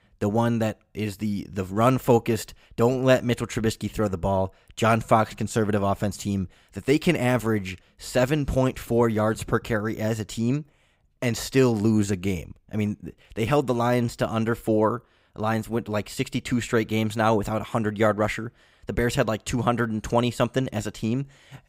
the one that is the, the run focused, don't let Mitchell Trubisky throw the ball, John Fox, conservative offense team, that they can average 7.4 yards per carry as a team and still lose a game. I mean, they held the Lions to under four lines went like 62 straight games now without a 100-yard rusher. The Bears had like 220 something as a team